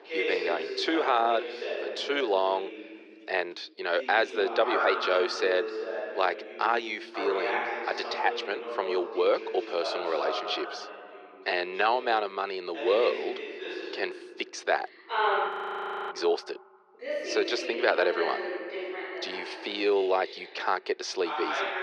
you've been going too hard for too long and you know as the who said like are you feeling a detachment from your work or personal relationships and no amount of money in the world Can fix that exhausted. So just think about that, everyone. Do you feel like you can't get to sleep easy?